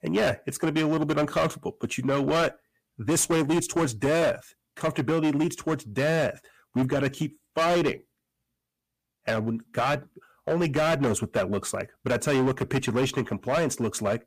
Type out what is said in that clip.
And yeah, it's going to be a little bit uncomfortable, but you know what? This way leads towards death. Comfortability leads towards death. We've got to keep fighting. And when God, only God knows what that looks like. But I tell you what, capitulation and compliance looks